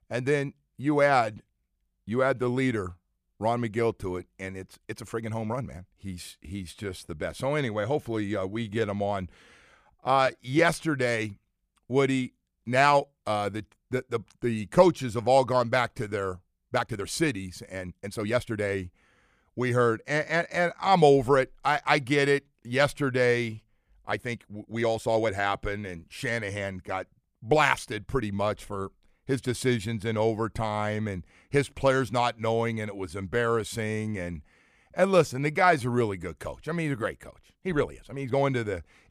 And then you add, you add the leader, Ron McGill, to it, and it's it's a friggin' home run, man. He's he's just the best. So anyway, hopefully uh, we get him on. Uh Yesterday, Woody now uh the the, the the coaches have all gone back to their back to their cities and, and so yesterday we heard and, and, and I'm over it i I get it yesterday I think we all saw what happened and shanahan got blasted pretty much for his decisions in overtime and his players not knowing and it was embarrassing and and listen, the guy's a really good coach. I mean, he's a great coach. He really is. I mean, he's going to the